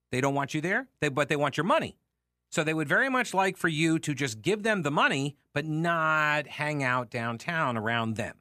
They don't want you there, they, but they want your money. So they would very much like for you to just give them the money, but not hang out downtown around them,